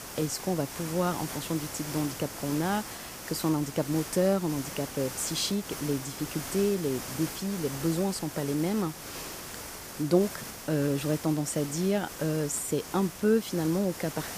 Est-ce qu'on va pouvoir, en fonction du type de handicap qu'on a, que ce soit un handicap moteur, un handicap psychique, les difficultés, les défis, les besoins ne sont pas les mêmes donc, euh, j'aurais tendance à dire, euh, c'est un peu finalement au cas par